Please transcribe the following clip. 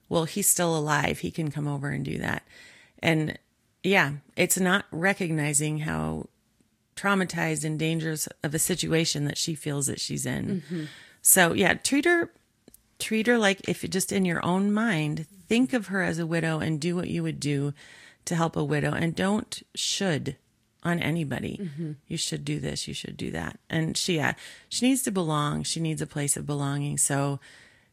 Well, he's still alive. He can come over and do that. And yeah, it's not recognizing how traumatized and dangerous of a situation that she feels that she's in. Mm-hmm. So yeah, treat her, treat her like if you just in your own mind, think of her as a widow and do what you would do to help a widow. And don't should. On anybody, mm-hmm. you should do this. You should do that. And she, uh, she needs to belong. She needs a place of belonging. So,